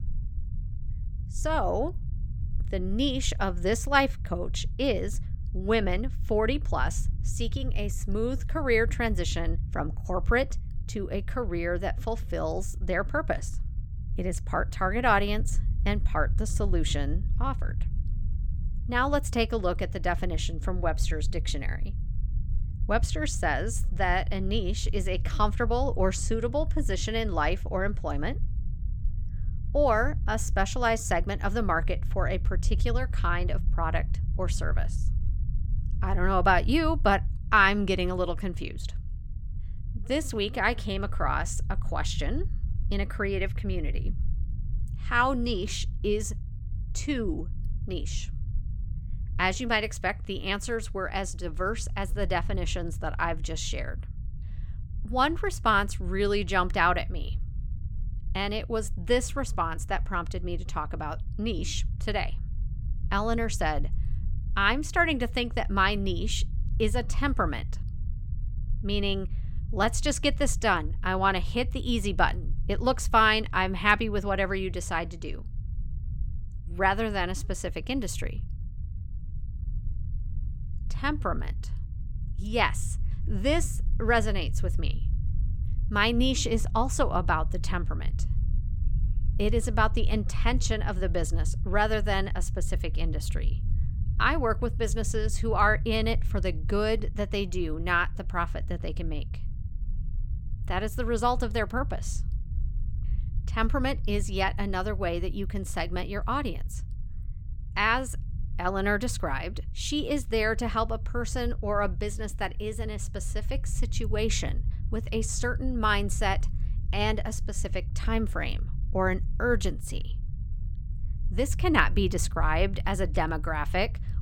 So, the niche of this life coach is women 40 plus seeking a smooth career transition from corporate to a career that fulfills their purpose. It is part target audience and part the solution offered. Now, let's take a look at the definition from Webster's dictionary. Webster says that a niche is a comfortable or suitable position in life or employment. Or a specialized segment of the market for a particular kind of product or service. I don't know about you, but I'm getting a little confused. This week I came across a question in a creative community How niche is too niche? As you might expect, the answers were as diverse as the definitions that I've just shared. One response really jumped out at me. And it was this response that prompted me to talk about niche today. Eleanor said, I'm starting to think that my niche is a temperament, meaning, let's just get this done. I want to hit the easy button. It looks fine. I'm happy with whatever you decide to do. Rather than a specific industry. Temperament. Yes, this resonates with me. My niche is also about the temperament. It is about the intention of the business rather than a specific industry. I work with businesses who are in it for the good that they do, not the profit that they can make. That is the result of their purpose. Temperament is yet another way that you can segment your audience. As Eleanor described, she is there to help a person or a business that is in a specific situation with a certain mindset and a specific time frame or an urgency. This cannot be described as a demographic